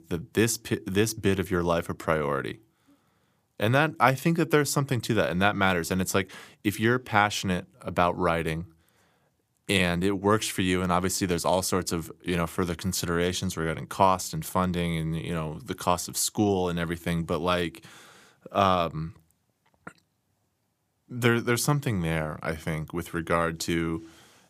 the, this pi- this bit of your life a priority, and that I think that there's something to that, and that matters. And it's like if you're passionate about writing, and it works for you, and obviously there's all sorts of you know further considerations regarding cost and funding, and you know the cost of school and everything, but like. um there there's something there i think with regard to